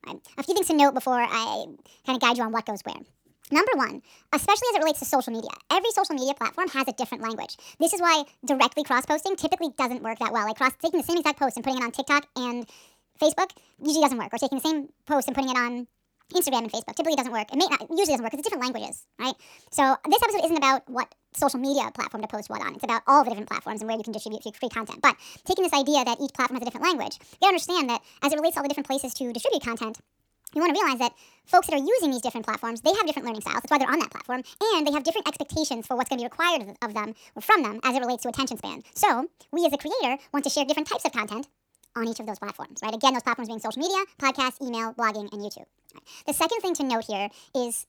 A few things to note before I kind of guide you on what goes where. Number one especially as it relates to social media. Every social media platform has a different language. This is why directly cross-posting typically doesn't work that well. Like cross taking the same exact post and putting it on TikTok and Facebook usually doesn't work or taking the same post and putting it on Instagram and Facebook typically doesn't work. It may not it usually doesn't work because it's different languages, right? So, this episode isn't about what Social media platform to post what well on. It's about all the different platforms and where you can distribute free content. But taking this idea that each platform has a different language, you gotta understand that as it relates to all the different places to distribute content, you wanna realize that folks that are using these different platforms they have different learning styles that's why they're on that platform and they have different expectations for what's going to be required of them or from them as it relates to attention span so we as a creator want to share different types of content on each of those platforms right again those platforms being social media podcast email blogging and youtube right? the second thing to note here is